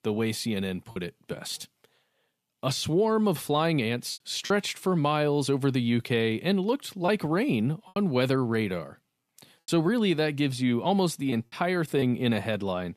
the way cnn put it best a swarm of flying ants stretched for miles over the uk and looked like rain on weather radar so really that gives you almost the entire thing in a headline